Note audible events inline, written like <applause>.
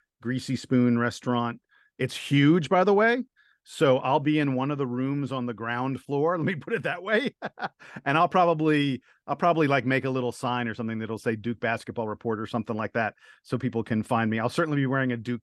greasy spoon restaurant. It's huge, by the way. So I'll be in one of the rooms on the ground floor. Let me put it that way. <laughs> and I'll probably, I'll probably like make a little sign or something that'll say Duke Basketball Report or something like that, so people can find me. I'll certainly be wearing a